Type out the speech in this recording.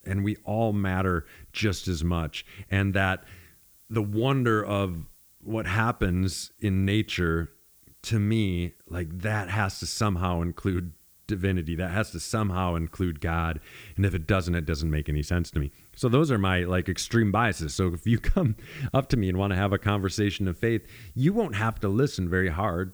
and we all matter just as much and that the wonder of what happens in nature to me like that has to somehow include divinity that has to somehow include god and if it doesn't it doesn't make any sense to me. So those are my like extreme biases. So if you come up to me and want to have a conversation of faith, you won't have to listen very hard